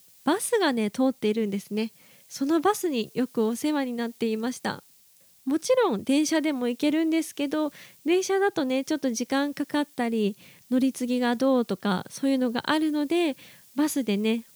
バスがね通っているんですね。そのバスによくお世話になっていました。もちろん電車でも行けるんですけど、電車だとね、ちょっと時間かかったり、乗り継ぎがどうとか、そういうのがあるので、バスでね